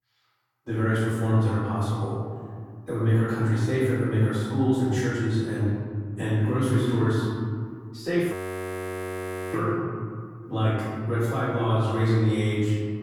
the various reforms that are possible that would make our country safer, that would make our schools and churches and, and grocery stores safer, like red flag laws, raising the age,